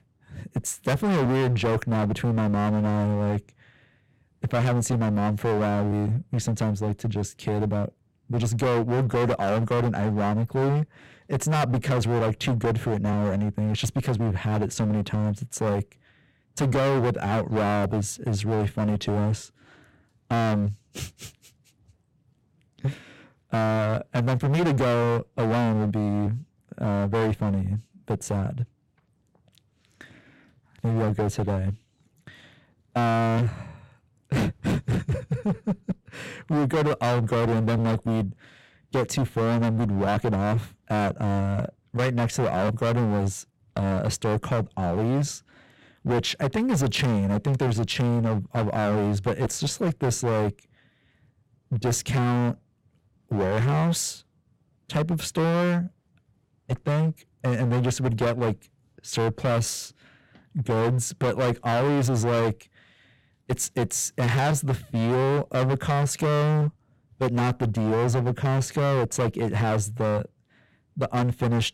it's definitely a weird joke now between my mom and i like if i haven't seen my mom for a while we we sometimes like to just kid about we'll just go we'll go to olive garden ironically it's not because we're like too good for it now or anything. It's just because we've had it so many times. It's like to go without Rob is is really funny to us. Um, uh, and then for me to go alone would be uh, very funny but sad. Maybe I'll go today. Uh, we would go to the Olive Garden and then like we'd get too full and then we'd walk it off. At uh, right next to the Olive Garden was uh, a store called Ollies, which I think is a chain. I think there's a chain of of Ollies, but it's just like this like discount warehouse type of store, I think. And, and they just would get like surplus goods, but like Ollies is like it's it's it has the feel of a Costco, but not the deals of a Costco. It's like it has the the